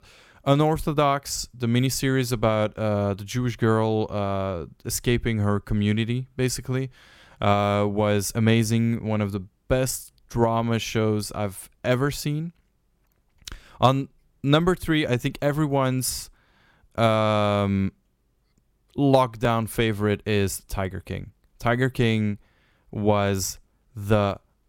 Unorthodox, the miniseries about uh, the Jewish girl uh, escaping her community, basically, uh, was amazing. One of the best drama shows I've ever seen. On number three, I think everyone's um, lockdown favorite is Tiger King. Tiger King. Was the